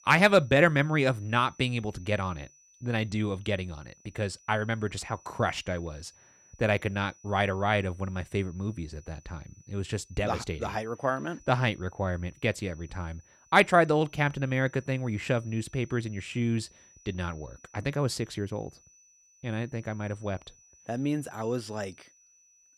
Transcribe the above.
i have a better memory of not being able to get on it than i do of getting on it because i remember just how crushed i was that I could not ride a ride of one of my favorite movies at that time. It was just devastating. The, the height requirement? The height requirement gets you every time. I tried the old Captain America thing where you shove newspapers in your shoes, did not work. I think I was six years old. And I think I might have wept. That means I was like